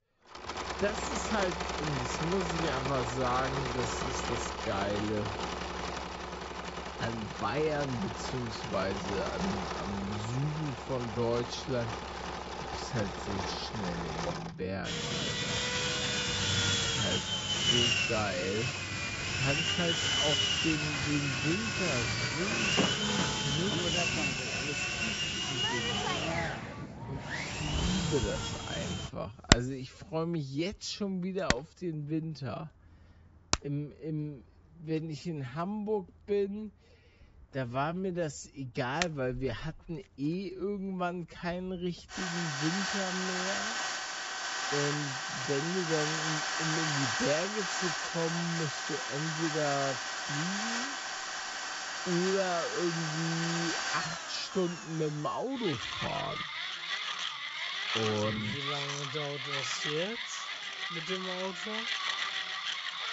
das ist halt, und das muss ich einfach sagen, das ist das Geile. An Bayern beziehungsweise an, am Süden von Deutschland. Du bist halt so schnell in den Bergen, Alter. Das ist halt so geil. Du kannst halt auch den, den Winter so gut nutzen. Und es gibt einen Winter. Und ich liebe das einfach. Also ich freue mich jetzt schon wieder auf den Winter. Im, im, wenn ich in Hamburg bin, da war mir das egal, weil wir hatten eh irgendwann keinen richtigen Winter mehr. Und wenn du dann, in, um in die Berge zu kommen, musst du entweder fliegen oder irgendwie acht Stunden mit dem Auto fahren. Und, und wie lange dauert das jetzt mit dem Auto?